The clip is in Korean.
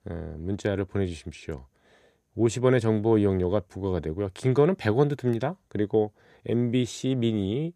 문자를 보내주시십시오. 50원의 정보 이용료가 부과가 되고요 긴 거는 100원도 듭니다. 그리고 MBC